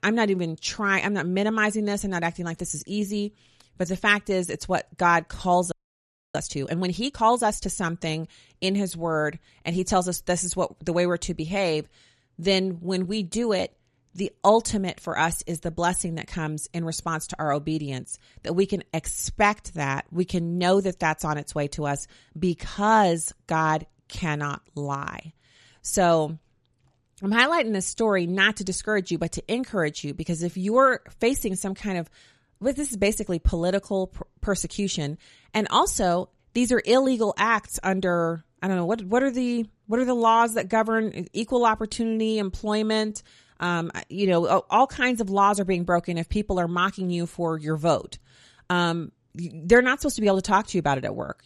I'm not even trying. I'm not minimizing this. I'm not acting like this is easy. But the fact is it's what God calls us to. And when he calls us to something in his word and he tells us this is what the way we're to behave, then when we do it, the ultimate for us is the blessing that comes in response to our obedience, that we can expect that. We can know that that's on its way to us because God cannot lie. So I'm highlighting this story not to discourage you, but to encourage you because if you're facing some kind of, well, this is basically political per- persecution. And also these are illegal acts under, I don't know, what, what are the, what are the laws that govern equal opportunity, employment? Um, you know, all kinds of laws are being broken if people are mocking you for your vote. Um, they're not supposed to be able to talk to you about it at work.